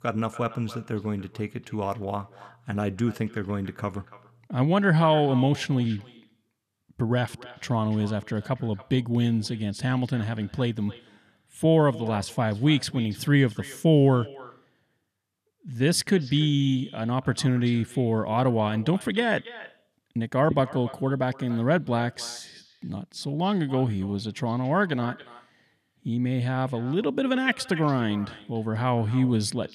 got enough weapons that they're going to take it to Ottawa, and I do think they're going to cover. I wonder how emotionally. Bereft Toronto is after a couple of big wins against Hamilton, having played them four of the last five weeks, winning three of the four. This could be an opportunity for Ottawa. And don't forget, Nick Arbuckle, quarterback in the Red Blacks, not so long ago, he was a Toronto Argonaut. He may have a little bit of an axe to grind over how he was let